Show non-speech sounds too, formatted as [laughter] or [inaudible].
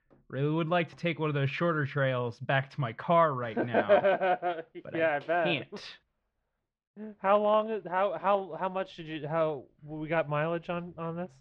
really would like to take one of those shorter trails back to my car right now. [laughs] but yeah, I, I can't. How long? How how how much did you how we got mileage on on this?